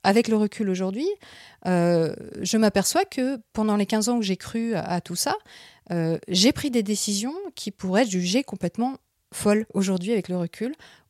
avec le recul aujourd'hui, euh, je m'aperçois que pendant les 15 ans où j'ai cru à, à tout ça, euh, j'ai pris des décisions qui pourraient juger complètement folle aujourd'hui, avec le recul,